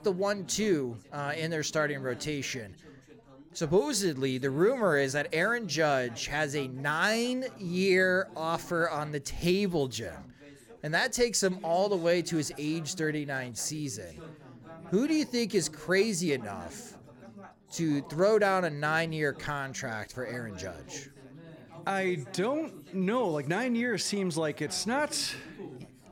the one two uh, in their starting rotation. Supposedly, the rumor is that Aaron Judge has a nine year offer on the table, Jim. And that takes him all the way to his age 39 season. Who do you think is crazy enough? To throw down a nine year contract for Aaron Judge? I don't know. Like, nine years seems like it's not,